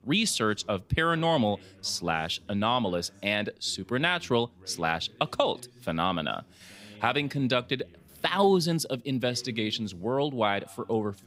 research of paranormal slash anomalous and supernatural slash occult phenomena having conducted thousands of investigations worldwide for over